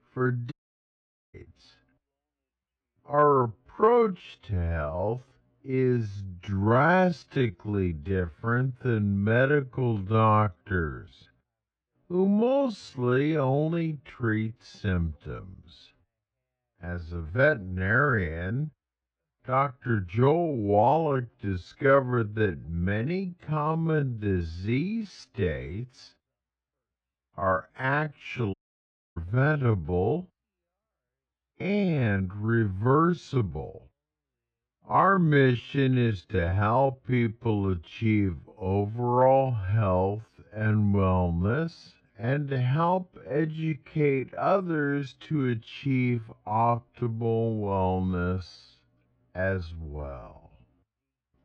for decades. Our approach to health is drastically different than medical doctors, who mostly only treat symptoms. As a veterinarian, Dr. Joel Wallach discovered that many common disease states. Are actually preventable and reversible. Our mission is to help people achieve overall health and wellness and to help educate others to achieve optimal wellness as well.